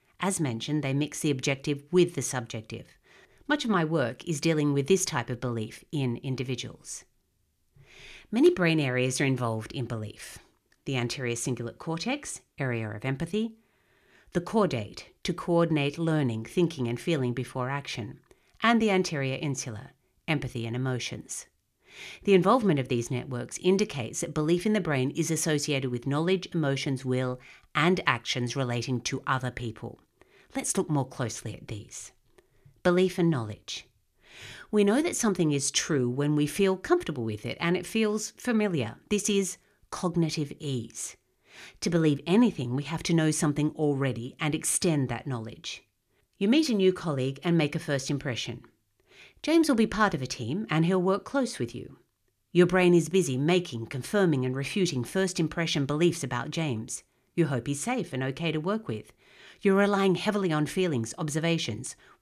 As mentioned, they mix the objective with the subjective. Much of my work is dealing with this type of belief in individuals. Many brain areas are involved in belief the anterior cingulate cortex, area of empathy, the chordate, to coordinate learning, thinking, and feeling before action, and the anterior insula, empathy and emotions. The involvement of these networks indicates that belief in the brain is associated with knowledge, emotions, will, and actions relating to other people. Let's look more closely at these. Belief and knowledge. We know that something is true when we feel comfortable with it and it feels familiar. This is cognitive ease. To believe anything, we have to know something already and extend that knowledge. You meet a new colleague and make a first impression. James will be part of a team and he'll work close with you. Your brain is busy making, confirming, and refuting first impression beliefs about James. You hope he's safe and okay to work with. You're relying heavily on feelings, observations,